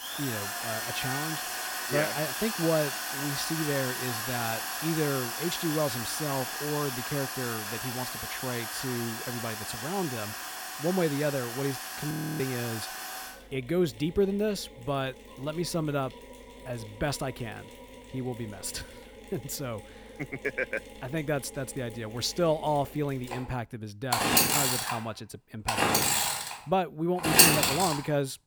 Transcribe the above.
you know, uh, a challenge. But yeah. I think what we see there is that either HG Wells himself or the character that he wants to portray to everybody that's around him one way or the other what he's communicating is it goes deeper than this but let me sum it up as best I can he will be messed And so, I think that's that's the idea. We're still all feeling the impact of his death because of how much it's impacted Caitlin, but we won't be feeling that for long because